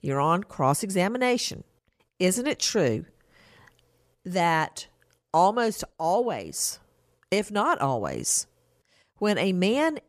You're on cross examination. Isn't it true that almost always, if not always, when a man